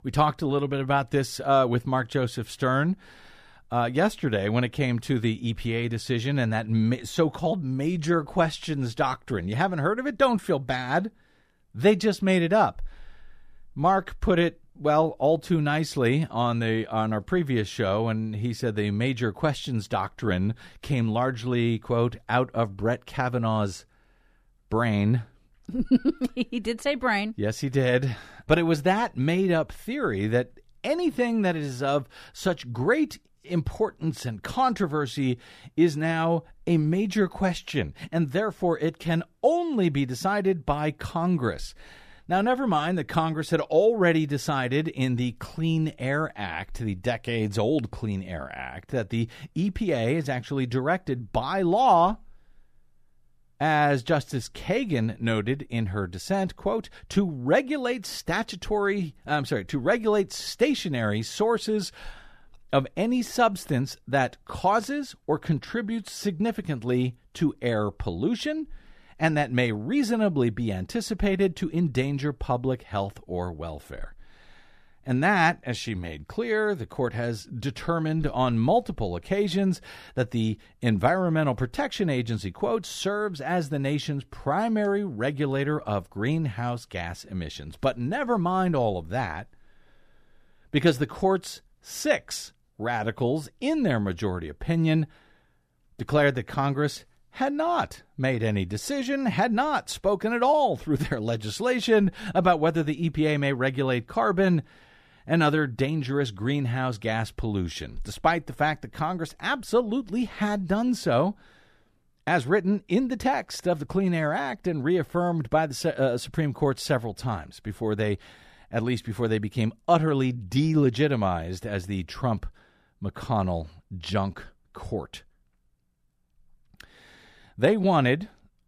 We talked a little bit about this uh, with Mark Joseph Stern. Uh, yesterday, when it came to the EPA decision and that ma- so-called major questions doctrine, you haven't heard of it. Don't feel bad; they just made it up. Mark put it well, all too nicely on the on our previous show, and he said the major questions doctrine came largely quote out of Brett Kavanaugh's brain. he did say brain. Yes, he did. But it was that made up theory that anything that is of such great importance and controversy is now a major question and therefore it can only be decided by congress now never mind that congress had already decided in the clean air act the decades old clean air act that the epa is actually directed by law as justice kagan noted in her dissent quote to regulate statutory i'm sorry to regulate stationary sources of any substance that causes or contributes significantly to air pollution and that may reasonably be anticipated to endanger public health or welfare. and that, as she made clear, the court has determined on multiple occasions that the environmental protection agency, quote, serves as the nation's primary regulator of greenhouse gas emissions. but never mind all of that, because the court's six radicals in their majority opinion declared that Congress had not made any decision had not spoken at all through their legislation about whether the EPA may regulate carbon and other dangerous greenhouse gas pollution despite the fact that Congress absolutely had done so as written in the text of the Clean Air Act and reaffirmed by the uh, Supreme Court several times before they at least before they became utterly delegitimized as the Trump McConnell junk court. They wanted,